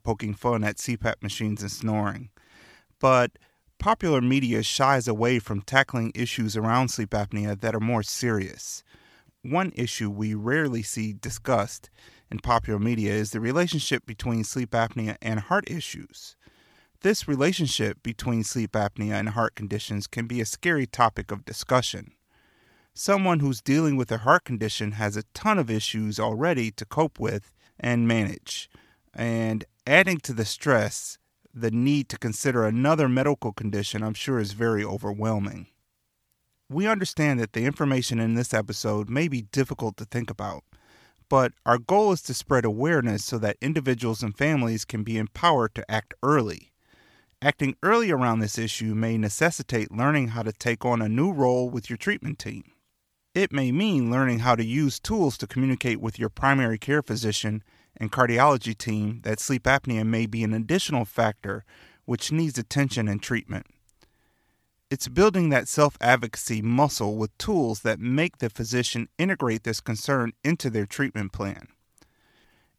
poking fun at CPAP machines and snoring. But Popular media shies away from tackling issues around sleep apnea that are more serious. One issue we rarely see discussed in popular media is the relationship between sleep apnea and heart issues. This relationship between sleep apnea and heart conditions can be a scary topic of discussion. Someone who's dealing with a heart condition has a ton of issues already to cope with and manage, and adding to the stress, the need to consider another medical condition, I'm sure, is very overwhelming. We understand that the information in this episode may be difficult to think about, but our goal is to spread awareness so that individuals and families can be empowered to act early. Acting early around this issue may necessitate learning how to take on a new role with your treatment team. It may mean learning how to use tools to communicate with your primary care physician and cardiology team that sleep apnea may be an additional factor which needs attention and treatment it's building that self-advocacy muscle with tools that make the physician integrate this concern into their treatment plan